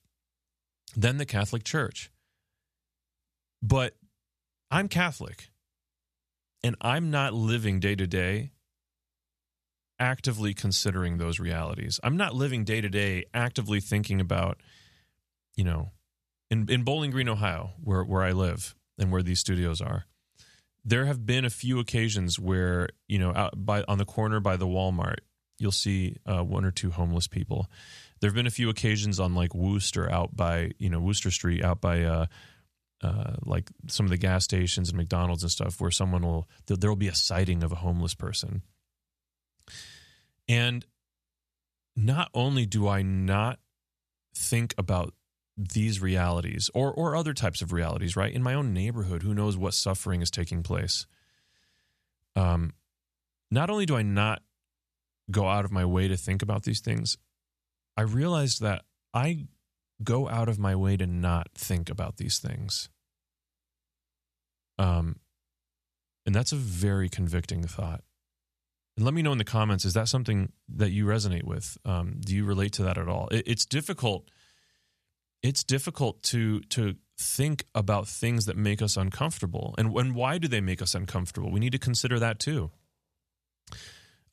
than the catholic church but i'm catholic and i'm not living day to day actively considering those realities i'm not living day to day actively thinking about you know, in, in Bowling Green, Ohio, where, where I live and where these studios are, there have been a few occasions where you know out by on the corner by the Walmart, you'll see uh, one or two homeless people. There have been a few occasions on like Wooster out by you know Wooster Street out by uh, uh, like some of the gas stations and McDonald's and stuff where someone will there will be a sighting of a homeless person. And not only do I not think about these realities or or other types of realities right in my own neighborhood who knows what suffering is taking place um not only do i not go out of my way to think about these things i realized that i go out of my way to not think about these things um and that's a very convicting thought and let me know in the comments is that something that you resonate with um do you relate to that at all it, it's difficult it's difficult to, to think about things that make us uncomfortable. And when, why do they make us uncomfortable? We need to consider that too.